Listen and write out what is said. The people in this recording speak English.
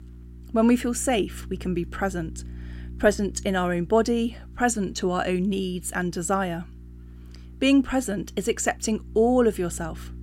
When we feel safe, we can be present present in our own body, present to our own needs and desire. Being present is accepting all of yourself.